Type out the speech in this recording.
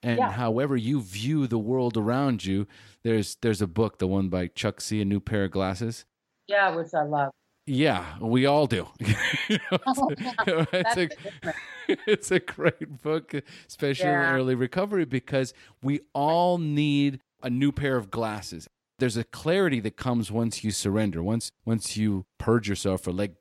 and yeah. however you view the world around you there's there's a book the one by Chuck C., A new pair of glasses yeah which i love yeah we all do it's a great book especially yeah. in early recovery because we all need a new pair of glasses there's a clarity that comes once you surrender, once once you purge yourself or let